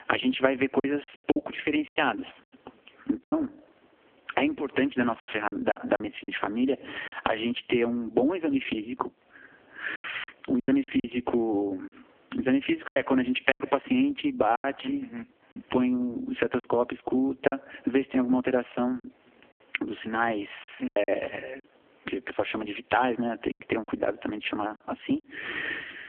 A gente vai ver coisas pouco diferenciadas... Então... É importante da nossa ferramenta... Da, da medicina de família a gente ter um bom exame físico, um exame físico, um exame físico é quando a gente pega o paciente, bate, uhum. põe um estetoscópio escuta, vê se tem alguma alteração dos sinais uhum. é, que o pessoal chama de vitais, né? Tem que ter um cuidado também de chamar assim.